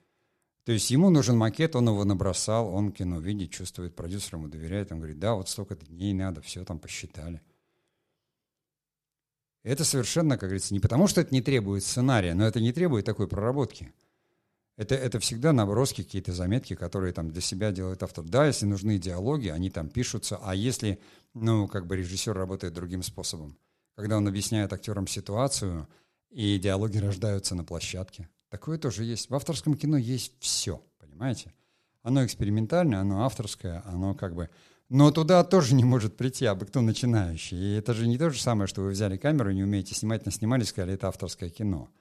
То есть ему нужен макет, он его набросал, он кино видит, чувствует, продюсер ему доверяет, он говорит, да, вот столько дней надо, все там посчитали. Это совершенно, как говорится, не потому, что это не требует сценария, но это не требует такой проработки. Это, это всегда наброски, какие-то заметки, которые там для себя делает автор. Да, если нужны диалоги, они там пишутся, а если, ну, как бы режиссер работает другим способом, когда он объясняет актерам ситуацию, и диалоги рождаются на площадке. Такое тоже есть. В авторском кино есть все, понимаете? Оно экспериментальное, оно авторское, оно как бы... Но туда тоже не может прийти, а бы кто начинающий. И это же не то же самое, что вы взяли камеру и не умеете снимать, но снимали, сказали, это авторское кино.